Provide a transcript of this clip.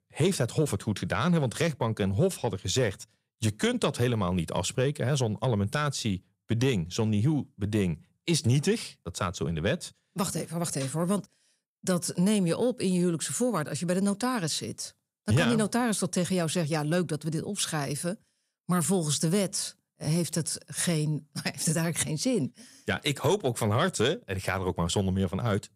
Heeft het Hof het goed gedaan? Want rechtbank en Hof hadden gezegd: Je kunt dat helemaal niet afspreken. Zo'n alimentatiebeding, zo'n nieuw beding. Is nietig. Dat staat zo in de wet. Wacht even, wacht even hoor. Want dat neem je op in je huwelijkse voorwaarden... als je bij de notaris zit. Dan kan ja. die notaris dat tegen jou zeggen. Ja, leuk dat we dit opschrijven. Maar volgens de wet heeft het, geen, heeft het eigenlijk geen zin. Ja, ik hoop ook van harte. En ik ga er ook maar zonder meer van uit,